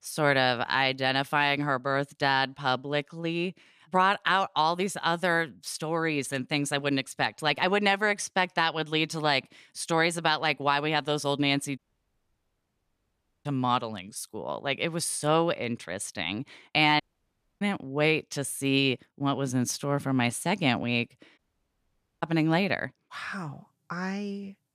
sort of identifying her birth dad publicly Brought out all these other stories and things I wouldn't expect. Like, I would never expect that would lead to like stories about like why we have those old Nancy to modeling school. Like, it was so interesting. And couldn't wait to see what was in store for my second week, happening later. Wow. I